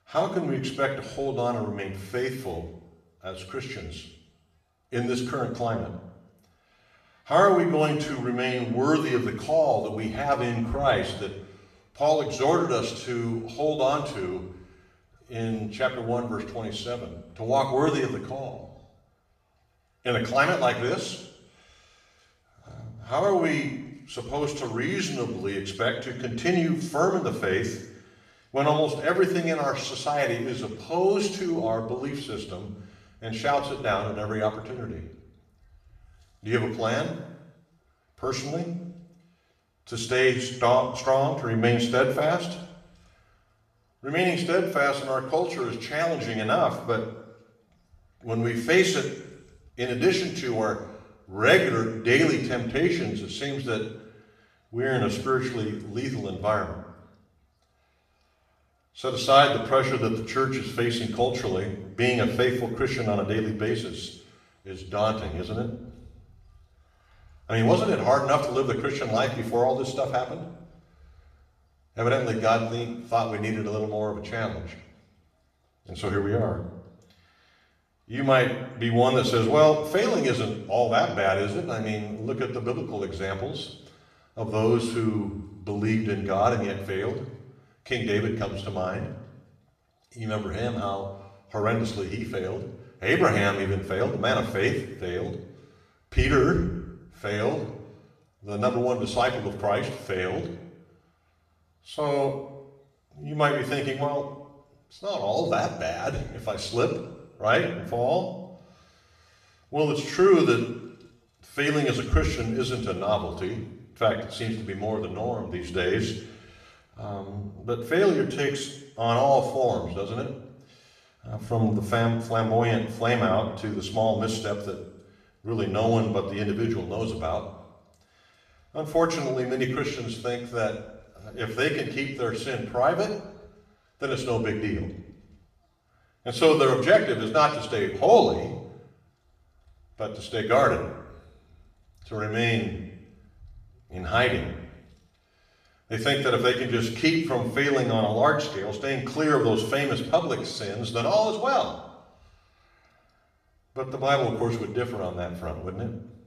how can we expect to hold on and remain faithful as Christians in this current climate? How are we going to remain worthy of the call that we have in Christ that Paul exhorted us to hold on to in chapter 1, verse 27? To walk worthy of the call in a climate like this? How are we supposed to reasonably expect to continue firm in the faith when almost everything in our society is opposed to our belief system and shouts it down at every opportunity? Do you have a plan personally to stay st- strong, to remain steadfast? Remaining steadfast in our culture is challenging enough, but when we face it in addition to our regular daily temptations, it seems that we're in a spiritually lethal environment. Set aside the pressure that the church is facing culturally, being a faithful Christian on a daily basis is daunting, isn't it? i mean wasn't it hard enough to live the christian life before all this stuff happened evidently god think, thought we needed a little more of a challenge and so here we are you might be one that says well failing isn't all that bad is it i mean look at the biblical examples of those who believed in god and yet failed king david comes to mind you remember him how horrendously he failed abraham even failed the man of faith failed peter. Failed. The number one disciple of Christ failed. So you might be thinking, well, it's not all that bad if I slip, right, and fall. Well, it's true that failing as a Christian isn't a novelty. In fact, it seems to be more the norm these days. Um, but failure takes on all forms, doesn't it? Uh, from the fam- flamboyant flame out to the small misstep that Really, no one but the individual knows about. Unfortunately, many Christians think that if they can keep their sin private, then it's no big deal. And so their objective is not to stay holy, but to stay guarded, to remain in hiding. They think that if they can just keep from failing on a large scale, staying clear of those famous public sins, then all is well. But the Bible, of course, would differ on that front, wouldn't it?